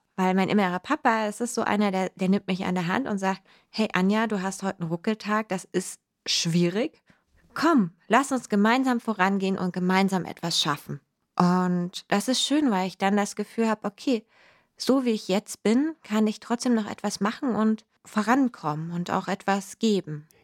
Weil mein innerer Papa ist so einer, der, der nimmt mich an der Hand und sagt: Hey, Anja, du hast heute einen Ruckeltag, das ist schwierig. Komm, lass uns gemeinsam vorangehen und gemeinsam etwas schaffen. Und das ist schön, weil ich dann das Gefühl habe: Okay, so wie ich jetzt bin, kann ich trotzdem noch etwas machen und vorankommen und auch etwas geben.